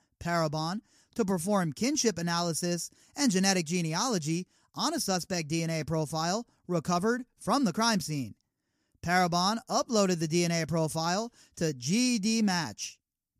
Parabon. To perform kinship analysis and genetic genealogy on a suspect DNA profile recovered from the crime scene. Parabon uploaded the DNA profile to GD Match.